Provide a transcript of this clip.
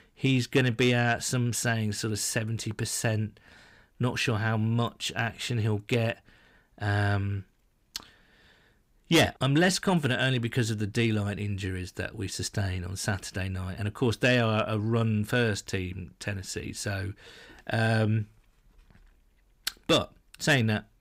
he's going to be at, some saying sort of 70%. Not sure how much action he'll get. Um... Yeah, I'm less confident only because of the D-line injuries that we sustain on Saturday night, and of course they are a run-first team, Tennessee. So, um, but saying that,